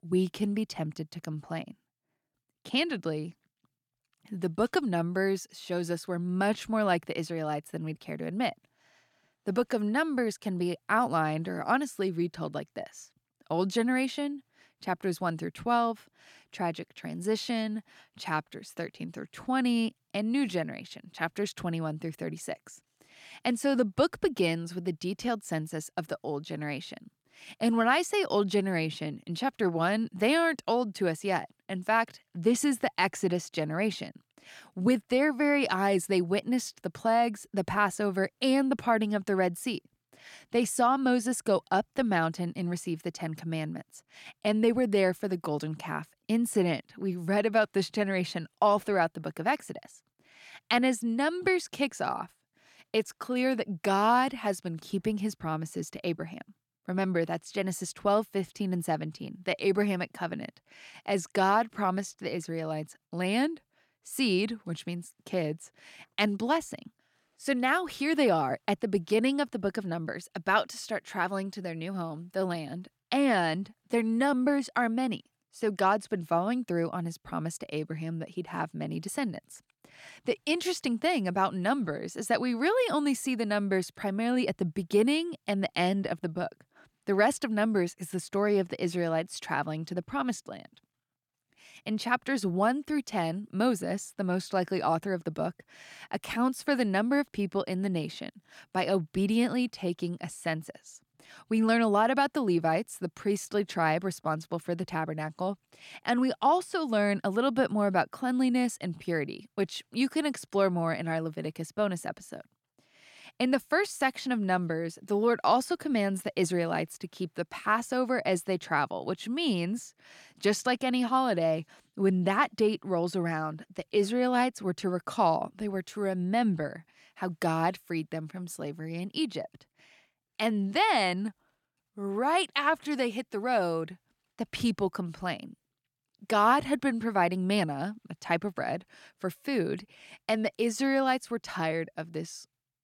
we can be tempted to complain. Candidly, the book of Numbers shows us we're much more like the Israelites than we'd care to admit. The book of Numbers can be outlined or honestly retold like this Old generation, chapters 1 through 12, tragic transition, chapters 13 through 20, and new generation, chapters 21 through 36. And so the book begins with a detailed census of the old generation. And when I say old generation in chapter 1, they aren't old to us yet. In fact, this is the Exodus generation. With their very eyes they witnessed the plagues, the Passover, and the parting of the Red Sea. They saw Moses go up the mountain and receive the 10 commandments. And they were there for the golden calf incident. We read about this generation all throughout the book of Exodus. And as Numbers kicks off, it's clear that God has been keeping his promises to Abraham. Remember, that's Genesis 12, 15, and 17, the Abrahamic covenant, as God promised the Israelites land, seed, which means kids, and blessing. So now here they are at the beginning of the book of Numbers, about to start traveling to their new home, the land, and their numbers are many. So God's been following through on his promise to Abraham that he'd have many descendants. The interesting thing about Numbers is that we really only see the numbers primarily at the beginning and the end of the book. The rest of Numbers is the story of the Israelites traveling to the Promised Land. In chapters 1 through 10, Moses, the most likely author of the book, accounts for the number of people in the nation by obediently taking a census. We learn a lot about the Levites, the priestly tribe responsible for the tabernacle, and we also learn a little bit more about cleanliness and purity, which you can explore more in our Leviticus bonus episode. In the first section of Numbers, the Lord also commands the Israelites to keep the Passover as they travel, which means, just like any holiday, when that date rolls around, the Israelites were to recall, they were to remember how God freed them from slavery in Egypt. And then, right after they hit the road, the people complain. God had been providing manna, a type of bread, for food, and the Israelites were tired of this.